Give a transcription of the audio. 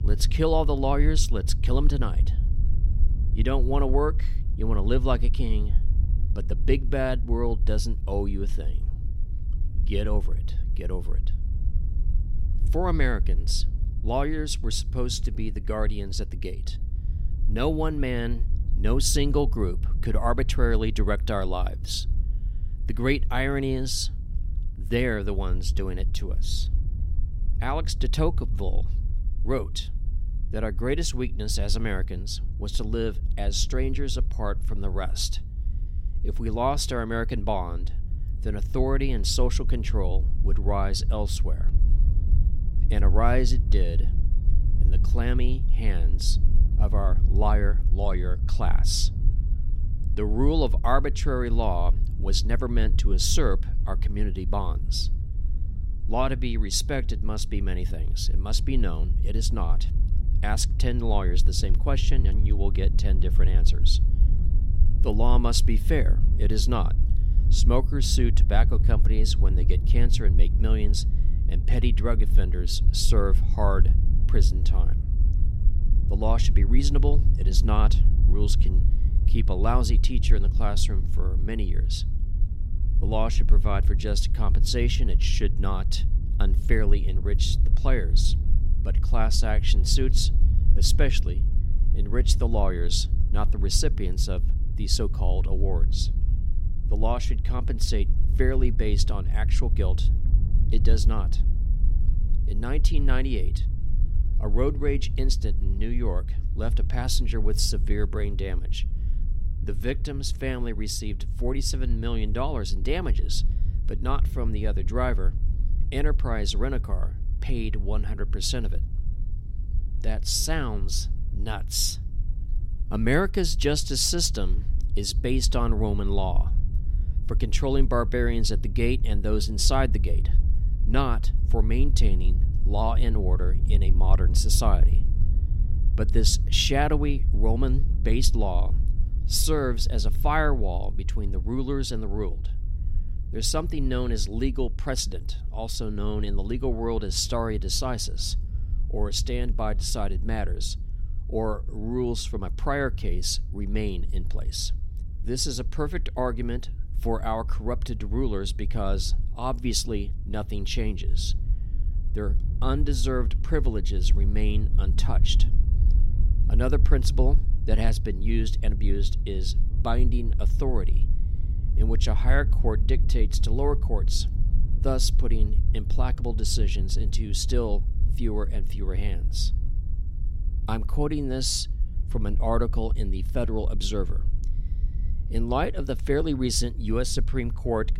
Let's kill all the lawyers, let's kill them tonight. You don't want to work, you want to live like a king. But the big bad world doesn't owe you a thing. Get over it, get over it. For Americans, lawyers were supposed to be the guardians at the gate. No one man, no single group could arbitrarily direct our lives. The great irony is they're the ones doing it to us. Alex de Tocqueville wrote that our greatest weakness as Americans was to live as strangers apart from the rest. If we lost our American bond, then authority and social control would rise elsewhere. And arise it did in the clammy hands of our liar lawyer class. The rule of arbitrary law was never meant to usurp our community bonds. Law to be respected must be many things. It must be known. It is not. Ask ten lawyers the same question, and you will get ten different answers. The law must be fair. It is not. Smokers sue tobacco companies when they get cancer and make millions, and petty drug offenders serve hard prison time. The law should be reasonable. It is not. Rules can keep a lousy teacher in the classroom for many years. The law should provide for just compensation. It should not unfairly enrich the players. But class action suits, especially, enrich the lawyers, not the recipients of. So called awards. The law should compensate fairly based on actual guilt. It does not. In 1998, a road rage incident in New York left a passenger with severe brain damage. The victim's family received $47 million in damages, but not from the other driver. Enterprise Rent-A-Car paid 100% of it. That sounds nuts. America's justice system. Is based on Roman law, for controlling barbarians at the gate and those inside the gate, not for maintaining law and order in a modern society. But this shadowy Roman based law serves as a firewall between the rulers and the ruled. There's something known as legal precedent, also known in the legal world as stare decisis, or stand by decided matters, or rules from a prior case remain in place. This is a perfect argument for our corrupted rulers because obviously nothing changes. Their undeserved privileges remain untouched. Another principle that has been used and abused is binding authority, in which a higher court dictates to lower courts, thus putting implacable decisions into still fewer and fewer hands. I'm quoting this from an article in the Federal Observer. In light of the fairly recent U.S. Supreme Court